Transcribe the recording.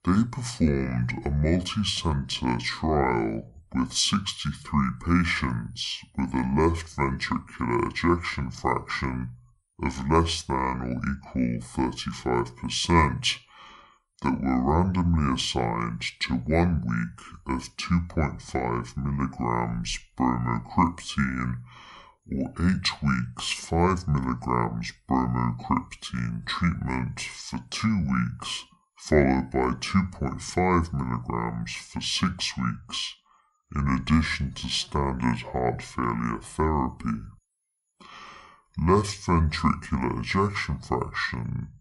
they performed a multicenter trial with 63 patients with a left ventricular ejection fraction of less than or equal 35% that were randomly assigned to one week of 2.5 milligrams bromocriptine or eight weeks five milligrams bromocriptine treatment for two weeks. Followed by 2.5 mg for six weeks, in addition to standard heart failure therapy, left ventricular ejection fraction,